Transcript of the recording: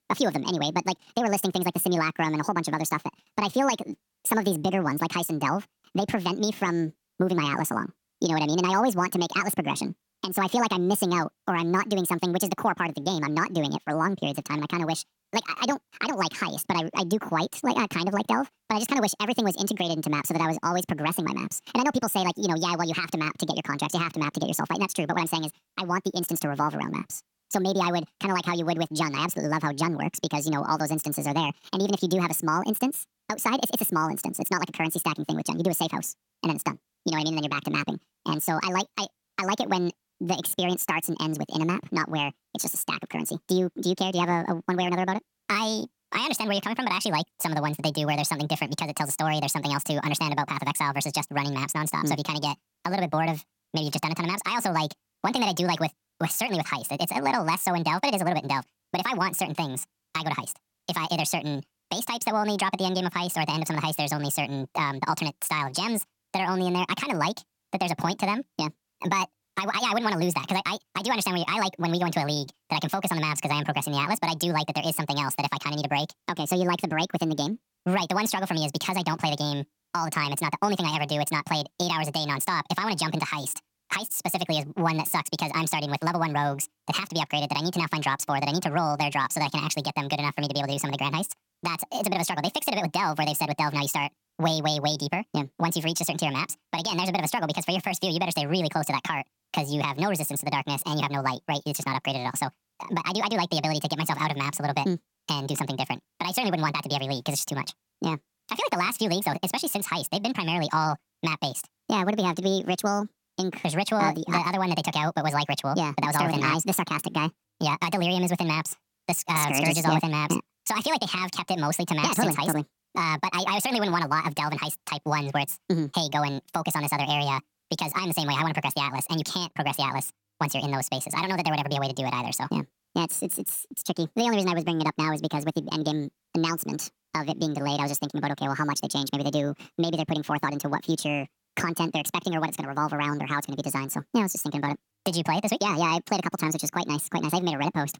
a few of them anyway. But like they were listing things like the simulacrum and a whole bunch of other stuff. That, but I feel like some of these bigger ones, like heist and delve, they prevent me from moving my atlas along, you know what I mean? And I always want to make atlas progression, and so I feel like I'm missing out. Or I'm not doing something, which is the core part of the game. I'm not doing it for long periods of time. And I kind of wish like I, I don't I don't like heist, but I I do quite like uh, kind of like Delve. But I just kind of wish everything was integrated into maps so that I was always progressing my maps. And I know people say, like, you know, yeah, well, you have to map to get your contracts. You have to map to get your soul-fight. And that's true. But what I'm saying is I want the instance to revolve around maps. So maybe I would. Kind of like how you would with Jun. I absolutely love how Jun works because you know all those instances are there. And even if you do have a small instance outside, it's, it's a small instance. It's not like a currency stacking thing with Jun. You do a safe house and then it's done. You know what I mean? And then you're back to mapping. And so I like I I like it when the experience starts and ends within a map, not where it's just a stack of currency. Do you do you care? Do you have a, a one way or another about it? I, I understand where you're coming from, but I actually like some of the ones that they do where there's something different because it tells a story. There's something else to understand about Path of Exile versus just running maps nonstop. Mm. So if you kind of get a little bit bored of maybe you've just done a ton of maps, I also like one thing that I do like with, with certainly with Heist. It, it's a little less so in Delve, but it is a little bit in Delve. But if I want certain things, I go to Heist. If I if there's certain Base types that will only drop at the end game of heist or at the end of some of the heist There's only certain um, The alternate style of gems that are only in there. I kind of like That there's a point to them. Yeah but I, w- I Yeah, I wouldn't want to lose that because I, I I do understand where you I like when we go into a league That I can focus on the maps because I am progressing the atlas But I do like that there is something else that if I kind of need a break Okay, so you like the break within the game? Right. The one struggle for me is because I don't play the game all the time. It's not the only thing I ever do. It's not played eight hours a day nonstop. If I want to jump into heist, heist specifically is one that sucks because I'm starting with level one rogues that have to be upgraded, that I need to now find drops for, that I need to roll their drops so that I can actually get them good enough for me to be able to do some of the grand heists. That's it's a bit of a struggle. They fixed it a bit with Delve, where they've said with Delve, now you start. Way, way, way deeper. Yeah. Once you've reached a certain tier of maps. But again, there's a bit of a struggle because for your first view, you better stay really close to that cart because you have no resistance to the darkness and you have no light, right? It's just not upgraded at all. So, uh, but I do, I do like the ability to get myself out of maps a little bit mm. and do something different. But I certainly wouldn't want that to be every league because it's just too much. Yeah. I feel like the last few leagues, though, especially since heist, they've been primarily all map based. Yeah, what did we have? Did we ritual? in There's ritual. Uh, the, uh, the other one that they took out, but was like ritual. Yeah, but that was all within with maps. I, the sarcastic guy. Yeah, uh, delirium is within maps. This uh, scourge is all yeah. within maps. Yeah. So I feel like they have kept it mostly to maps yeah, totally, since heist. Totally. Uh, but I, I certainly wouldn't want a lot of delve and heist type ones where it's, mm-hmm. hey, go and focus on this other area because I am the same way I want to progress the atlas and you can't progress the atlas once you're in those spaces. I don't know that there would ever be a way to do it either, so. Yeah. Yeah, it's it's it's it's tricky. The only reason I was bringing it up now is because with the end game announcement of it being delayed, I was just thinking about okay, well how much they change? Maybe they do. Maybe they're putting forethought into what future content they're expecting or what it's going to revolve around or how it's going to be designed. So, yeah, I was just thinking about it. Did you play it this week? Yeah, yeah, I played a couple times, which is quite nice. Quite nice. I even made a Reddit post.